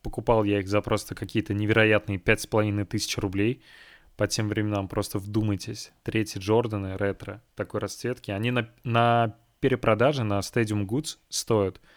Покупал я их за просто какие-то невероятные пять с половиной тысяч рублей. По тем временам просто вдумайтесь. Третьи Джорданы ретро такой расцветки. Они на, на, перепродаже на Stadium Goods стоят